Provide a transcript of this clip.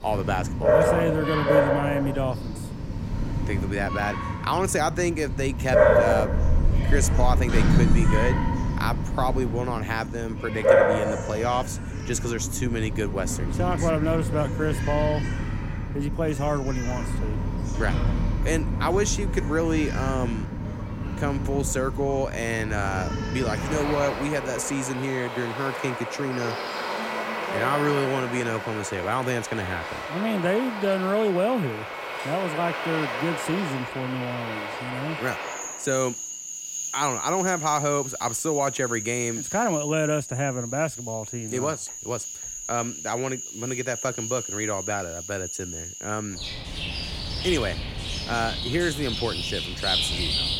all the basketball. I talk. say they're going to be the Miami Dolphins. Think they'll be that bad? I want say I think if they kept uh, Chris Paul, I think they could be good. I probably will not have them predicted to be in the playoffs just because there's too many good Western Sounds teams. Like what I've noticed about Chris Paul is he plays hard when he wants to. Right, and I wish he could really um, come full circle and uh, be like, you know what, we had that season here during Hurricane Katrina, and I really want to be in Oklahoma City, but I don't think it's going to happen. I mean, they've done really well here. That was like their good season for New Orleans, you know. Right, so i don't know. i don't have high hopes i still watch every game it's kind of what led us to having a basketball team though. it was it was um, i want to to get that fucking book and read all about it i bet it's in there um, anyway uh here's the important shit from travis's email